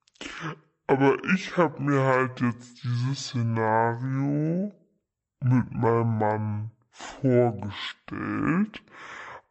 Aber ich habe mir halt jetzt dieses Szenario mit meinem Mann vorgestellt,